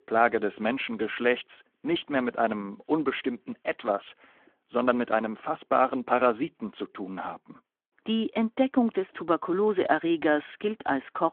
Plage des Menschengeschlechts nicht mehr mit einem unbestimmten Etwas, sondern mit einem fassbaren Parasiten zu tun haben. Die Entdeckung des Tuberkuloseerregers gilt als